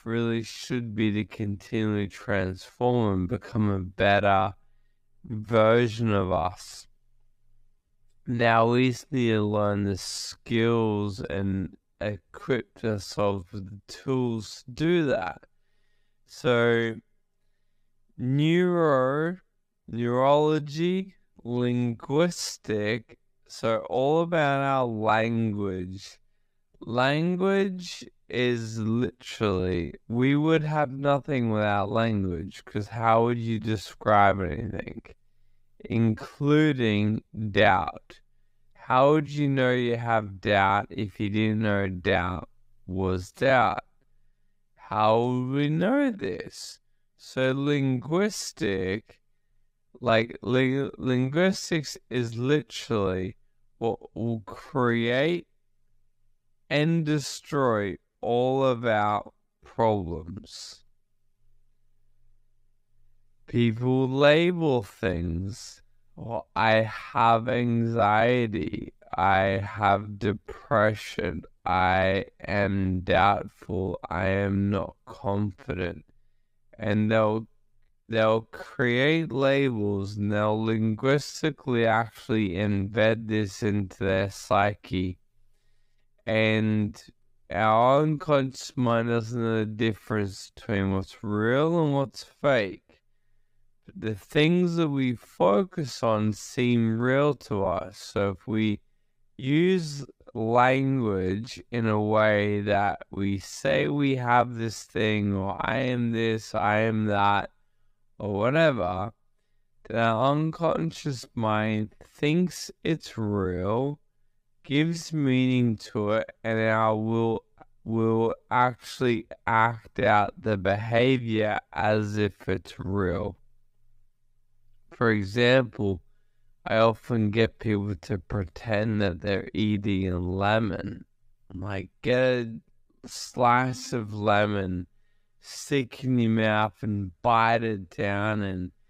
really should be to continually transform and become a better version of us. now we just need to learn the skills and equip ourselves with the tools to do that. so neuro, neurology, linguistic, so all about our language. language is literally, we would have nothing without language because how would you describe anything, including doubt? how would you know you have doubt if you didn't know doubt was doubt? how would we know this? so linguistic, like li- linguistics is literally, what will create and destroy all of our problems? People label things. Well, I have anxiety. I have depression. I am doubtful. I am not confident. And they'll, they'll create labels and they'll linguistically actually embed this into their psyche. And our unconscious mind doesn't know the difference between what's real and what's fake. But the things that we focus on seem real to us. So if we use language in a way that we say we have this thing, or I am this, I am that, or whatever. Our unconscious mind thinks it's real, gives meaning to it, and our will, will actually act out the behavior as if it's real. For example, I often get people to pretend that they're eating a lemon. I'm like, get a slice of lemon, stick in your mouth, and bite it down. And,